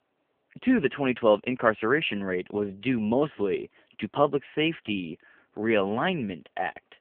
To the twenty twelve incarceration rate was due mostly to public safety realignment act